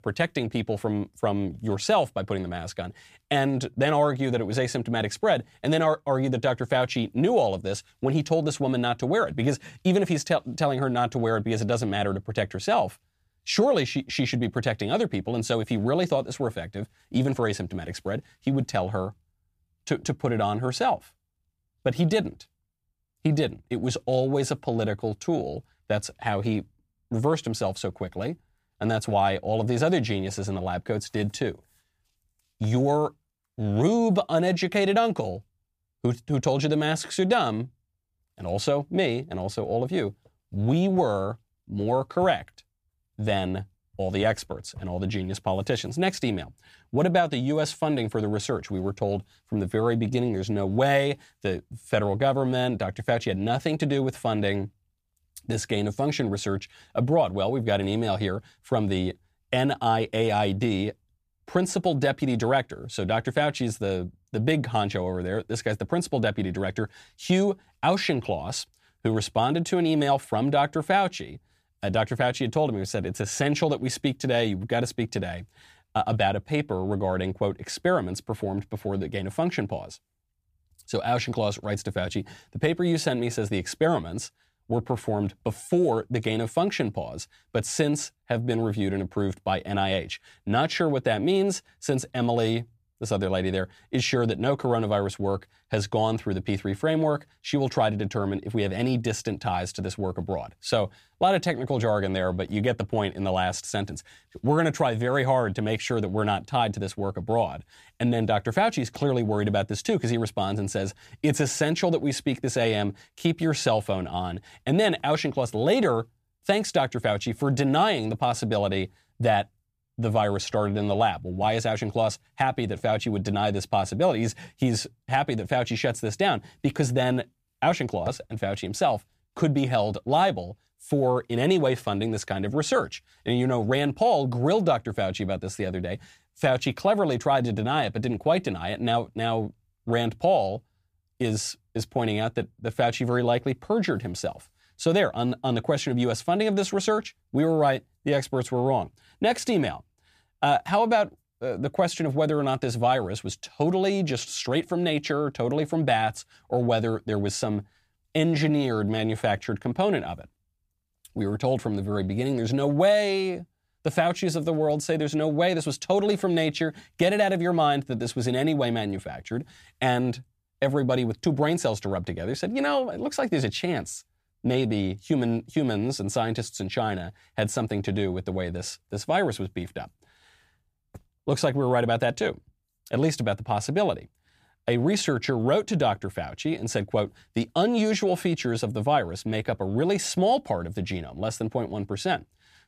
protecting people from, from yourself by putting the mask on and then argue that it was asymptomatic spread and then argue that Dr. Fauci knew all of this when he told this woman not to wear it because even if he's t- telling her not to wear it because it doesn't matter to protect herself, surely she, she should be protecting other people and so if he really thought this were effective, even for asymptomatic spread, he would tell her to, to put it on herself. But he didn't. He didn't. It was always a political tool. That's how he reversed himself so quickly, and that's why all of these other geniuses in the lab coats did too. Your rube, uneducated uncle, who, who told you the masks are dumb, and also me and also all of you, we were more correct than all the experts and all the genius politicians. Next email. What about the US funding for the research? We were told from the very beginning, there's no way the federal government, Dr. Fauci had nothing to do with funding this gain of function research abroad. Well, we've got an email here from the NIAID principal deputy director. So Dr. Fauci is the, the big honcho over there. This guy's the principal deputy director, Hugh Auchincloss, who responded to an email from Dr. Fauci. Uh, dr fauci had told him he said it's essential that we speak today you've got to speak today uh, about a paper regarding quote experiments performed before the gain-of-function pause so auschenklaus writes to fauci the paper you sent me says the experiments were performed before the gain-of-function pause but since have been reviewed and approved by nih not sure what that means since emily this other lady there is sure that no coronavirus work has gone through the P3 framework. She will try to determine if we have any distant ties to this work abroad. So a lot of technical jargon there, but you get the point in the last sentence. We're going to try very hard to make sure that we're not tied to this work abroad. And then Dr. Fauci is clearly worried about this too because he responds and says, it's essential that we speak this AM. Keep your cell phone on. And then Auschwitz later thanks Dr. Fauci for denying the possibility that the virus started in the lab. Well, why is Auschwitz happy that Fauci would deny this possibility? He's, he's happy that Fauci shuts this down because then Auschwitz and Fauci himself could be held liable for in any way funding this kind of research. And you know, Rand Paul grilled Dr. Fauci about this the other day. Fauci cleverly tried to deny it but didn't quite deny it. Now, now Rand Paul is, is pointing out that, that Fauci very likely perjured himself. So, there, on, on the question of U.S. funding of this research, we were right. The experts were wrong. Next email. Uh, how about uh, the question of whether or not this virus was totally just straight from nature, totally from bats, or whether there was some engineered, manufactured component of it? We were told from the very beginning, there's no way the Fauci's of the world say there's no way this was totally from nature. Get it out of your mind that this was in any way manufactured. And everybody with two brain cells to rub together said, you know, it looks like there's a chance maybe human, humans and scientists in China had something to do with the way this, this virus was beefed up looks like we were right about that too at least about the possibility a researcher wrote to dr fauci and said quote the unusual features of the virus make up a really small part of the genome less than